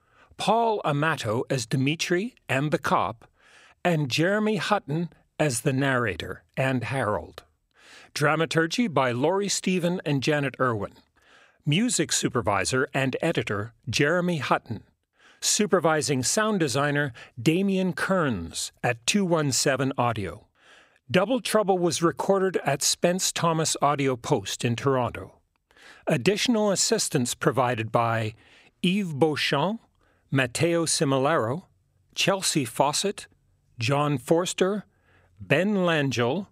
Paul Amato as Dimitri and the Cop, and Jeremy Hutton as the narrator and Harold. Dramaturgy by Laurie Stephen and Janet Irwin. Music supervisor and editor, Jeremy Hutton. Supervising Sound Designer, Damian Kearns, at 217 Audio. Double Trouble was recorded at Spence Thomas Audio Post in Toronto. Additional assistance provided by Yves Beauchamp, Matteo Similaro, Chelsea Fawcett, John Forster, Ben Langell,